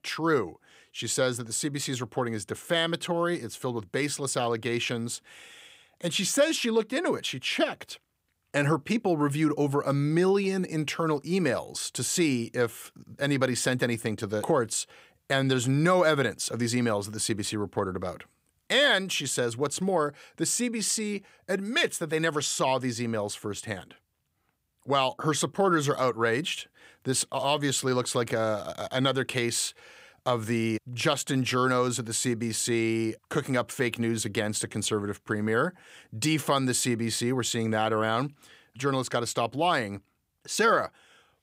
true. She says that the CBC's reporting is defamatory. It's filled with baseless allegations. And she says she looked into it, she checked. And her people reviewed over a million internal emails to see if anybody sent anything to the courts. And there's no evidence of these emails that the CBC reported about. And she says, what's more, the CBC admits that they never saw these emails firsthand. Well, her supporters are outraged. This obviously looks like a, another case of the Justin Jurnos of the CBC cooking up fake news against a conservative premier. Defund the CBC. We're seeing that around. Journalists got to stop lying. Sarah,